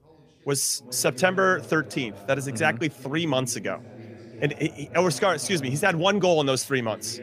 was September 13th. That is exactly mm-hmm. three months ago, and scar, excuse me, he's had one goal in those three months,